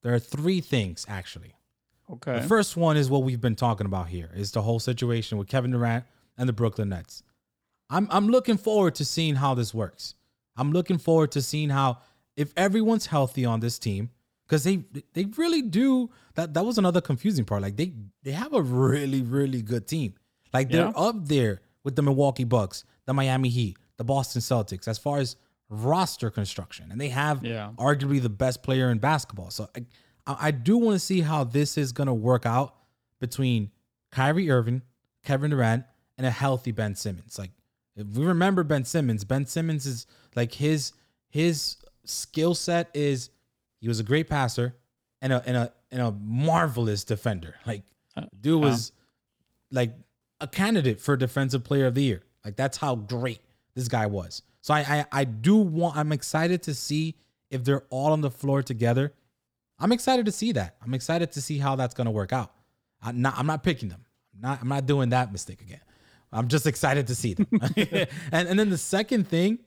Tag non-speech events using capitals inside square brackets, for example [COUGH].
there are three things actually. Okay. The first one is what we've been talking about here is the whole situation with Kevin Durant and the Brooklyn Nets. I'm I'm looking forward to seeing how this works. I'm looking forward to seeing how if everyone's healthy on this team, because they they really do. That that was another confusing part. Like they, they have a really really good team. Like yeah. they're up there with the Milwaukee Bucks, the Miami Heat, the Boston Celtics as far as roster construction, and they have yeah. arguably the best player in basketball. So I, I do want to see how this is gonna work out between Kyrie Irving, Kevin Durant, and a healthy Ben Simmons. Like. If we remember Ben Simmons. Ben Simmons is like his his skill set is he was a great passer and a and a and a marvelous defender. Like dude was um, like a candidate for Defensive Player of the Year. Like that's how great this guy was. So I, I I do want I'm excited to see if they're all on the floor together. I'm excited to see that. I'm excited to see how that's gonna work out. I'm not I'm not picking them. I'm not I'm not doing that mistake again. I'm just excited to see them. [LAUGHS] and and then the second thing